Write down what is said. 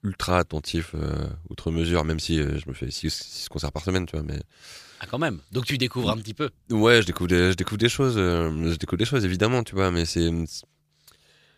ultra attentif euh, outre mesure même si euh, je me fais six, six concerts par semaine tu vois, mais... Ah mais quand même donc tu découvres un petit peu ouais je découvre des- je découvre des choses euh, je découvre des choses évidemment tu vois mais c'est, c'est... Euh,